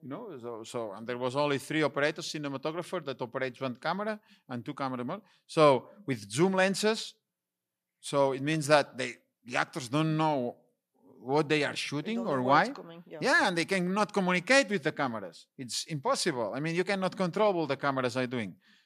you know, so so, and there was only three operators, cinematographer, that operates one camera and two camera so with zoom lenses, so it means that they, the actors don't know what they are shooting they or why yeah. yeah, and they cannot communicate with the cameras. It's impossible. I mean, you cannot control what the cameras are doing.